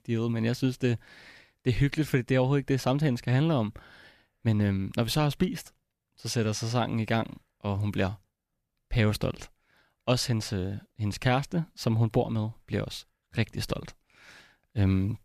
deal, men jeg synes, det, det er hyggeligt, for det er overhovedet ikke det, samtalen skal handle om. Men øhm, når vi så har spist, så sætter så sangen i gang, og hun bliver pavestolt. Også hendes, hendes kæreste, som hun bor med, bliver også rigtig stolt. Øhm,